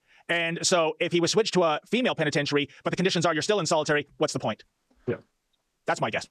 And so if he was switched to a female penitentiary, but the conditions are you're still in solitary, what's the point? Yeah. That's my guess.